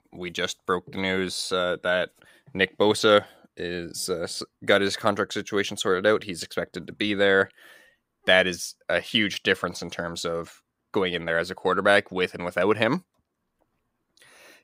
we just broke the news uh, that Nick Bosa is uh, got his contract situation sorted out. He's expected to be there. That is a huge difference in terms of going in there as a quarterback with and without him.